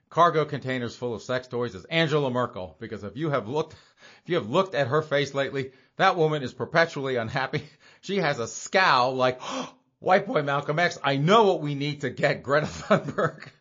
cargo containers full of sex toys is Angela Merkel. Because if you have looked, if you have looked at her face lately, that woman is perpetually unhappy. She has a scowl like, oh, White boy Malcolm X, I know what we need to get Greta Thunberg